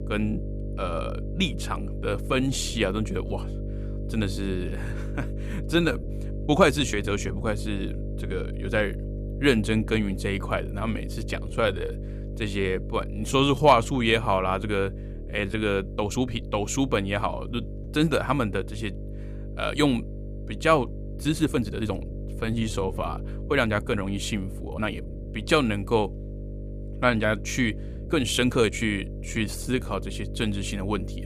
跟呃立场的分析啊，都觉得哇，真的是呵真的不愧是学哲学，不愧是这个有在认真耕耘这一块的。然后每次讲出来的这些，不管你说是话术也好啦，这个哎、欸、这个抖书皮抖书本也好，就真的他们的这些呃用。比较知识分子的这种分析手法，会让人家更容易信服哦。那也比较能够让人家去更深刻去去思考这些政治性的问题